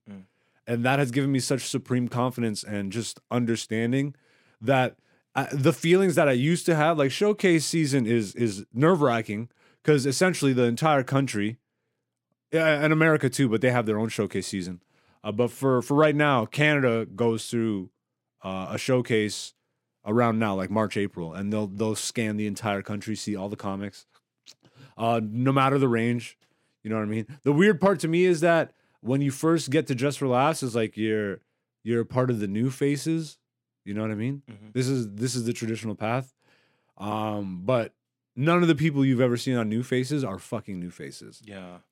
and that has given me such supreme confidence and just understanding that I, the feelings that i used to have like showcase season is is nerve-wracking because essentially the entire country and america too but they have their own showcase season uh, but for for right now canada goes through uh, a showcase around now like march april and they'll they'll scan the entire country see all the comics uh, no matter the range you know what i mean the weird part to me is that when you first get to Just for Last, it's like you're, you're a part of the new faces. You know what I mean? Mm-hmm. This, is, this is the traditional path. Um, but none of the people you've ever seen on New Faces are fucking new faces. Yeah.